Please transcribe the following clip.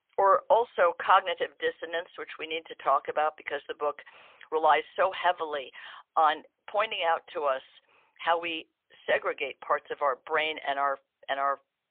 or also cognitive dissonance which we need to talk about because the book relies so heavily on pointing out to us how we segregate parts of our brain and our and our